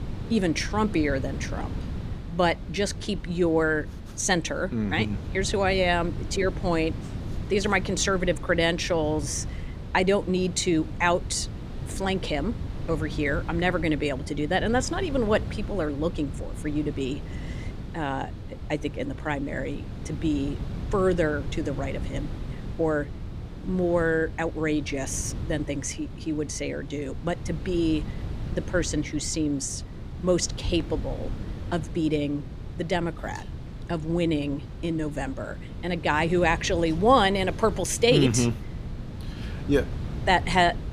even Trumpier than Trump, but just keep your center, mm-hmm. right? Here's who I am. To your point, these are my conservative credentials. I don't need to outflank him. Over here. I'm never going to be able to do that. And that's not even what people are looking for for you to be, uh, I think, in the primary, to be further to the right of him or more outrageous than things he, he would say or do, but to be the person who seems most capable of beating the Democrat, of winning in November, and a guy who actually won in a purple state. Mm-hmm. Yeah. That ha-